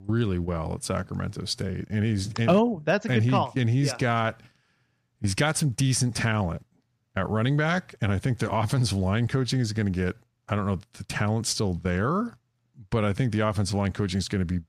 really well at sacramento state and he's and, oh that's a good and he, call and he's yeah. got he's got some decent talent at running back and i think the offensive line coaching is going to get i don't know the talent's still there but I think the offensive line coaching is going to be